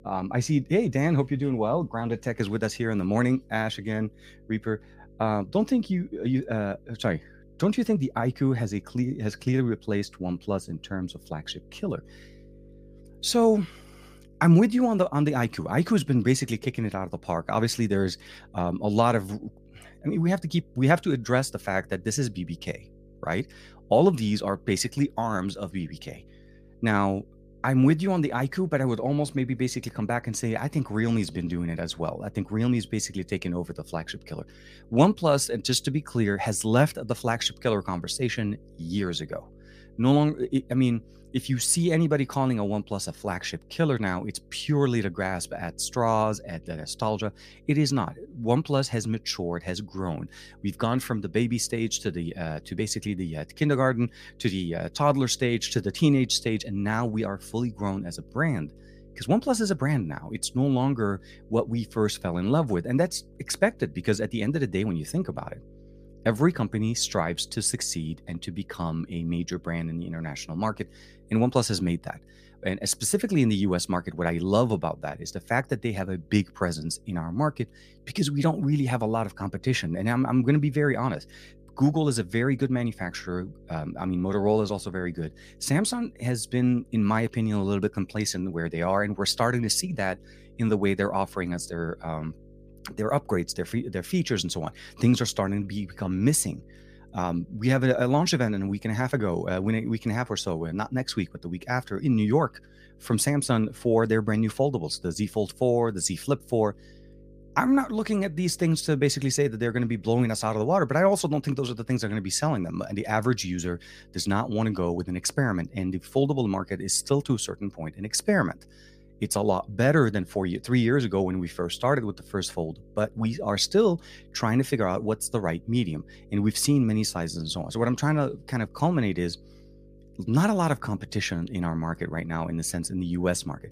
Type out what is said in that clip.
I see. Hey Dan, hope you're doing well. Grounded Tech is with us here in the morning. Ash again, Reaper. Uh, don't think you, uh, you uh, Sorry. Don't you think the IQ has a clear has clearly replaced one plus in terms of flagship killer? So. I'm with you on the on the iQ. iQ has been basically kicking it out of the park. Obviously, there's um, a lot of, I mean, we have to keep we have to address the fact that this is BBK, right? All of these are basically arms of BBK. Now, I'm with you on the iQ, but I would almost maybe basically come back and say I think Realme has been doing it as well. I think Realme has basically taken over the flagship killer. OnePlus, and just to be clear, has left the flagship killer conversation years ago. No longer. I mean. If you see anybody calling a OnePlus a flagship killer now, it's purely to grasp at straws, at the nostalgia. It is not. OnePlus has matured, has grown. We've gone from the baby stage to the uh, to basically the uh, kindergarten, to the uh, toddler stage, to the teenage stage, and now we are fully grown as a brand. Because OnePlus is a brand now, it's no longer what we first fell in love with, and that's expected. Because at the end of the day, when you think about it. Every company strives to succeed and to become a major brand in the international market. And OnePlus has made that. And specifically in the US market, what I love about that is the fact that they have a big presence in our market because we don't really have a lot of competition. And I'm, I'm going to be very honest Google is a very good manufacturer. Um, I mean, Motorola is also very good. Samsung has been, in my opinion, a little bit complacent where they are. And we're starting to see that in the way they're offering us their products. Um, their upgrades, their, free, their features, and so on. Things are starting to become missing. Um, we have a, a launch event in a week and a half ago, a uh, week and a half or so, uh, not next week, but the week after, in New York from Samsung for their brand new foldables, the Z Fold 4, the Z Flip 4. I'm not looking at these things to basically say that they're going to be blowing us out of the water, but I also don't think those are the things that are going to be selling them. And the average user does not want to go with an experiment, and the foldable market is still, to a certain point, an experiment. It's a lot better than four years, three years ago when we first started with the first fold. But we are still trying to figure out what's the right medium, and we've seen many sizes and so on. So what I'm trying to kind of culminate is not a lot of competition in our market right now, in the sense in the U.S. market.